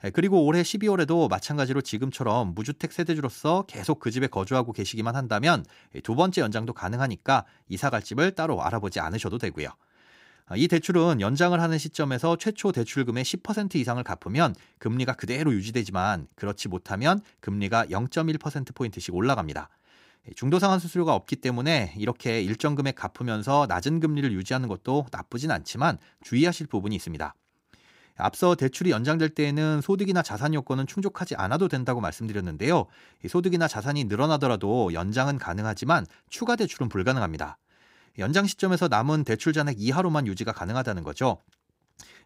그리고 올해 12월에도 마찬가지로 지금처럼 무주택 세대주로서 계속 그 집에 거주하고 계시기만 한다면 두 번째 연장도 가능하니까 이사갈 집을 따로 알아보지 않으셔도 되고요. 이 대출은 연장을 하는 시점에서 최초 대출금의 10% 이상을 갚으면 금리가 그대로 유지되지만 그렇지 못하면 금리가 0.1% 포인트씩 올라갑니다. 중도 상환 수수료가 없기 때문에 이렇게 일정 금액 갚으면서 낮은 금리를 유지하는 것도 나쁘진 않지만 주의하실 부분이 있습니다. 앞서 대출이 연장될 때에는 소득이나 자산 요건은 충족하지 않아도 된다고 말씀드렸는데요. 소득이나 자산이 늘어나더라도 연장은 가능하지만 추가 대출은 불가능합니다. 연장 시점에서 남은 대출 잔액 이하로만 유지가 가능하다는 거죠.